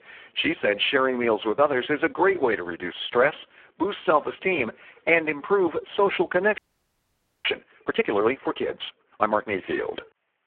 She said sharing meals with others is a great way to reduce stress, boost self-esteem, and improve social connection, particularly for kids. I'm Mark Mayfield.